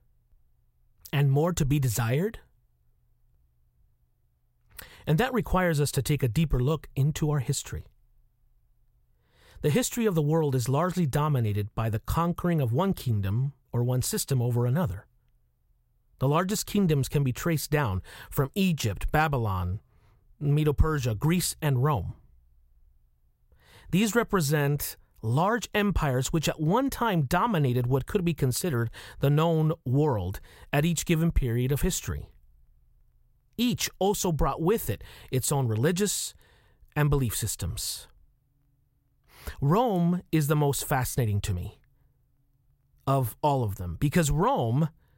and more to be desired? And that requires us to take a deeper look into our history. The history of the world is largely dominated by the conquering of one kingdom or one system over another. The largest kingdoms can be traced down from Egypt, Babylon, Medo Persia, Greece, and Rome. These represent large empires which at one time dominated what could be considered the known world at each given period of history. Each also brought with it its own religious and belief systems. Rome is the most fascinating to me of all of them because Rome